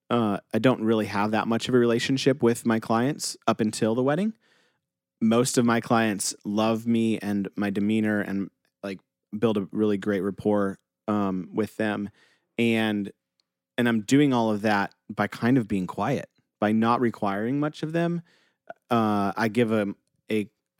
I don't really have that much of a relationship with my clients up until the wedding most of my clients love me and my demeanor and like build a really great rapport um with them and and I'm doing all of that by kind of being quiet by not requiring much of them uh I give them a, a